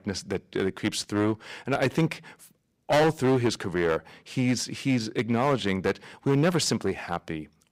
that that creeps through, and I think all through his career, he's he's acknowledging that we are never simply happy